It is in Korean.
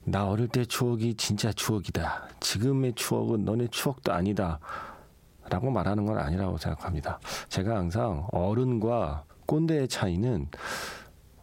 나 어릴 때 추억이 진짜 추억이다. 지금의 추억은 너네 추억도 아니다. 라고 말하는 건 아니라고 생각합니다. 제가 항상 어른과 꼰대의 차이는